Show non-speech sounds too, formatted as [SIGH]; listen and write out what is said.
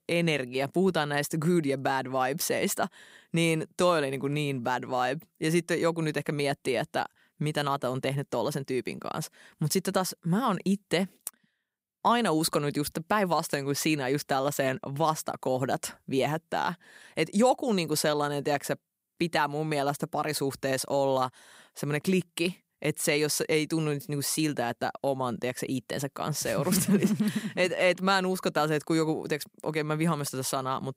energia. Puhutaan näistä good ja bad vibeseista, niin toi oli niin, niin bad vibe. Ja sitten joku nyt ehkä miettii, että mitä Nata on tehnyt tuollaisen tyypin kanssa. Mutta sitten taas mä oon itse aina uskonut just päinvastoin kuin siinä just tällaisen vastakohdat viehättää. Et joku sellainen, että se pitää mun mielestä parisuhteessa olla semmoinen klikki, että se ei, jos ei tunnu niin kuin siltä, että oman se itteensä kanssa seurustelisi. [LAUGHS] et, et, mä en usko tällaisen, että kun joku, okei okay, mä vihaan tätä sanaa,